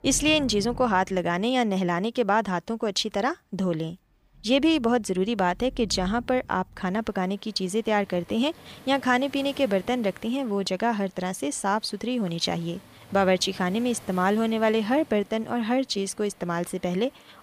اس لیے ان چیزوں کو ہاتھ لگانے یا نہلانے کے بعد ہاتھوں کو اچھی طرح دھو لیں یہ بھی بہت ضروری بات ہے کہ جہاں پر آپ کھانا پکانے کی چیزیں تیار کرتے ہیں یا کھانے پینے کے برتن رکھتے ہیں وہ جگہ ہر طرح سے صاف ستھری ہونی چاہیے باورچی خانے میں استعمال ہونے والے ہر برتن اور ہر چیز کو استعمال سے پہلے